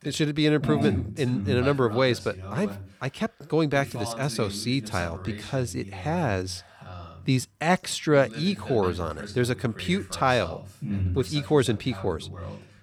It should be an improvement in, in, in a number of ways, but I've I kept going back to this SOC tile because it has these extra E cores on it. There's a compute tile with E cores and P cores.